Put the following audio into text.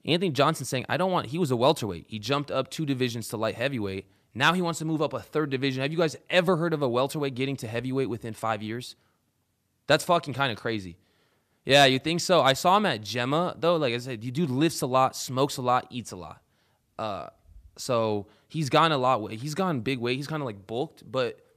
Anthony Johnson's saying, I don't want, he was a welterweight. He jumped up two divisions to light heavyweight. Now he wants to move up a third division. Have you guys ever heard of a welterweight getting to heavyweight within five years? That's fucking kind of crazy. Yeah, you think so? I saw him at Gemma, though, like I said, the dude lifts a lot, smokes a lot, eats a lot. Uh, so he's gone a lot weight. He's gone big weight. He's kinda like bulked, but